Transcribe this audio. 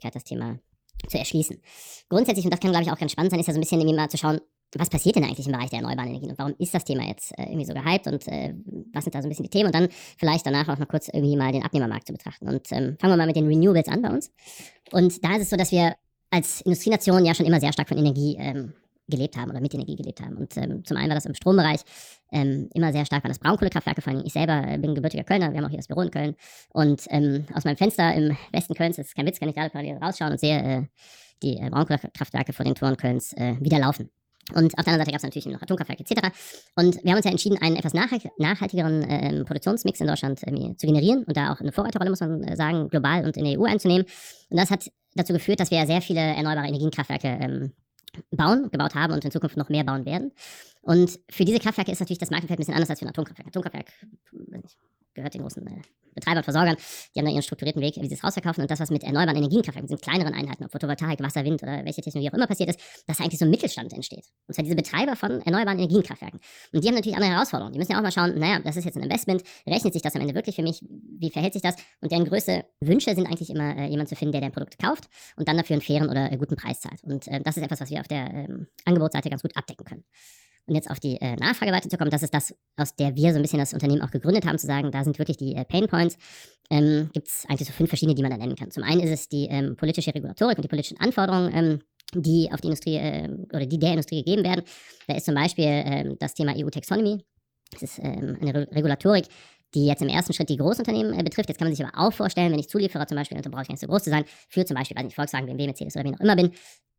das Thema zu erschließen. Grundsätzlich und das kann glaube ich auch ganz spannend sein, ist ja so ein bisschen immer zu schauen. Was passiert denn eigentlich im Bereich der erneuerbaren Energien und warum ist das Thema jetzt äh, irgendwie so gehypt und äh, was sind da so ein bisschen die Themen und dann vielleicht danach auch noch kurz irgendwie mal den Abnehmermarkt zu betrachten. Und ähm, fangen wir mal mit den Renewables an bei uns. Und da ist es so, dass wir als Industrienation ja schon immer sehr stark von Energie ähm, gelebt haben oder mit Energie gelebt haben. Und ähm, zum einen war das im Strombereich immer sehr stark waren das Braunkohlekraftwerke vor allen Dingen ich selber bin gebürtiger Kölner wir haben auch hier das Büro in Köln und ähm, aus meinem Fenster im Westen Kölns das ist kein Witz kann ich gerade parallel rausschauen und sehe äh, die Braunkohlekraftwerke vor den Toren Kölns äh, wieder laufen und auf der anderen Seite gab es natürlich noch Atomkraftwerke etc und wir haben uns ja entschieden, einen etwas nachhaltigeren, nachhaltigeren äh, Produktionsmix in Deutschland zu generieren und da auch eine Vorreiterrolle, muss man sagen, global und in der EU einzunehmen. Und das hat dazu geführt, dass wir sehr viele erneuerbare Energienkraftwerke ähm, bauen, gebaut haben und in Zukunft noch mehr bauen werden. Und für diese Kraftwerke ist natürlich das Marktfeld ein bisschen anders als für ein Atomkraftwerk. Atomkraftwerk ich, gehört den großen. Äh, Betreiber und Versorgern, die haben da ihren strukturierten Weg, wie sie es rausverkaufen und das was mit erneuerbaren Energienkraftwerken die sind kleineren Einheiten, ob Photovoltaik, Wasser, Wind oder welche Technologie auch immer passiert ist, dass da eigentlich so ein Mittelstand entsteht und zwar diese Betreiber von erneuerbaren Energienkraftwerken und die haben natürlich andere Herausforderungen. Die müssen ja auch mal schauen, naja, das ist jetzt ein Investment, rechnet sich das am Ende wirklich für mich? Wie verhält sich das und deren Größe? Wünsche sind eigentlich immer äh, jemanden zu finden, der dein Produkt kauft und dann dafür einen fairen oder äh, guten Preis zahlt. Und äh, das ist etwas, was wir auf der äh, Angebotsseite ganz gut abdecken können. Und jetzt auf die äh, Nachfrageseite zu kommen, das ist das, aus der wir so ein bisschen das Unternehmen auch gegründet haben, zu sagen, da sind wirklich die äh, Pain Points. Ähm, Gibt es eigentlich so fünf verschiedene, die man da nennen kann. Zum einen ist es die ähm, politische Regulatorik und die politischen Anforderungen, ähm, die auf die Industrie oder die der Industrie gegeben werden. Da ist zum Beispiel das Thema EU-Taxonomy. Das ist eine Regulatorik, die jetzt im ersten Schritt die Großunternehmen betrifft. Jetzt kann man sich aber auch vorstellen, wenn ich Zulieferer zum Beispiel, und da brauche ich gar nicht so groß zu sein, für zum Beispiel, weiß ich nicht, Volkswagen, BMW, Mercedes oder wen auch immer bin,